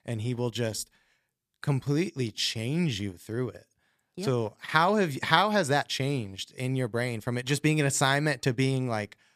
and he will just completely change you through it. Yep. So how have you, how has that changed in your brain from it just being an assignment to being like